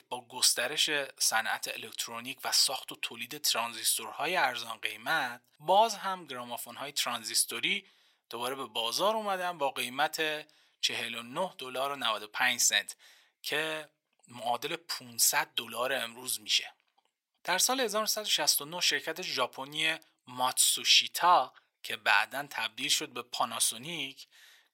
با گسترش صنعت الکترونیک و ساخت و تولید ترانزیستورهای ارزان قیمت باز هم گرامافون های ترانزیستوری دوباره به بازار اومدن با قیمت 49 دلار و 95 سنت که معادل 500 دلار امروز میشه در سال 1969 شرکت ژاپنی ماتسوشیتا که بعدا تبدیل شد به پاناسونیک